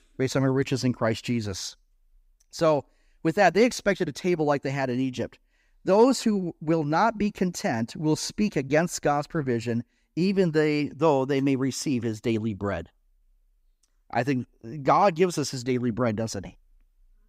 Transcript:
based on your riches in christ jesus so with that they expected a table like they had in egypt. those who will not be content will speak against god's provision even they, though they may receive his daily bread. I think God gives us his daily bread, doesn't he?